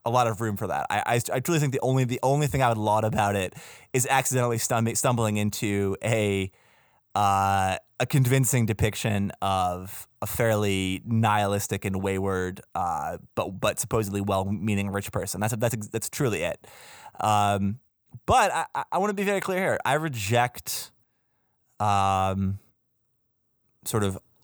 a lot of room for that. I, I, I truly think the only the only thing I would laud about it is accidentally stumbling stumbling into a uh, a convincing depiction of a fairly nihilistic and wayward uh, but but supposedly well meaning rich person. That's a, that's a, that's truly it. Um, but I I want to be very clear here. I reject um sort of